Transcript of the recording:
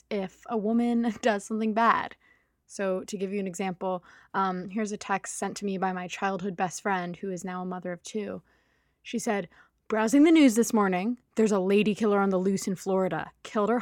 if a woman does something bad. So, to give you an example, um, here's a text sent to me by my childhood best friend, who is now a mother of two. She said, Browsing the news this morning, there's a lady killer on the loose in Florida, killed her